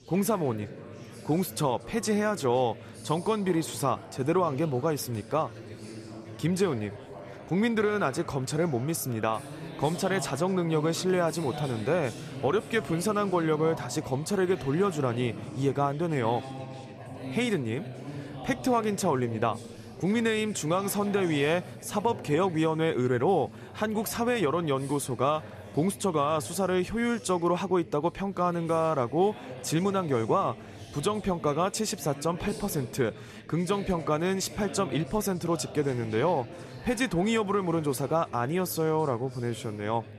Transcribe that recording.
공사모님, 공수처 폐지해야죠. 정권 비리 수사 제대로 한게 뭐가 있습니까? 김재훈님 국민들은 아직 검찰을 못 믿습니다. 검찰의 자정 능력을 신뢰하지 못하는데 어렵게 분산한 권력을 다시 검찰에게 돌려주라니 이해가 안 되네요. 헤이든님, 팩트 확인 차 올립니다. 국민의힘 중앙선대위의 사법개혁위원회 의뢰로 한국사회여론연구소가 공수처가 수사를 효율적으로 하고 있다고 평가하는가라고 질문한 결과 부정평가가 74.8%, 긍정평가는 18.1%로 집계됐는데요. 폐지 동의 여부를 물은 조사가 아니었어요라고 보내주셨네요.